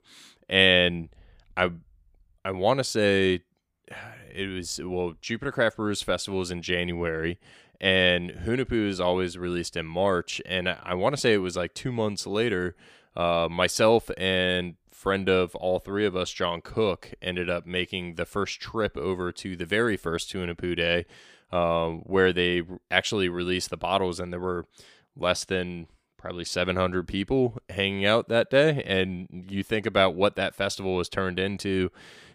And I, I want to say it was well. Jupiter Craft Brews Festival is in January, and Hunapu is always released in March. And I want to say it was like two months later. uh, Myself and friend of all three of us, John Cook, ended up making the first trip over to the very first Hunapu Day, uh, where they actually released the bottles, and there were less than probably 700 people hanging out that day. And you think about what that festival was turned into